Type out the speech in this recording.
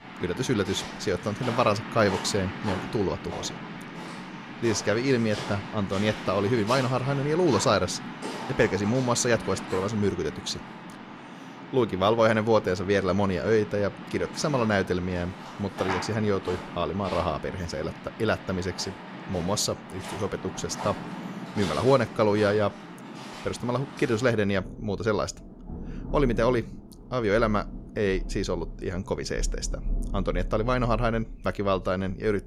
yllätys yllätys sijoittanut hänen varansa kaivokseen, jonka tulva tuhosi. Lisäksi kävi ilmi, että Antonietta oli hyvin vainoharhainen ja luulosairas, ja pelkäsi muun muassa jatkuvasti tulevansa myrkytetyksi. Luikin valvoi hänen vuoteensa vierellä monia öitä ja kirjoitti samalla näytelmiä, mutta lisäksi hän joutui haalimaan rahaa perheensä elättämiseksi, muun muassa yhtiösopetuksesta, myymällä huonekaluja ja perustamalla kirjoituslehden ja muuta sellaista. Oli miten oli, avioelämä ei siis ollut ihan kovin seesteistä, Antonietta oli vainoharhainen, väkivaltainen ja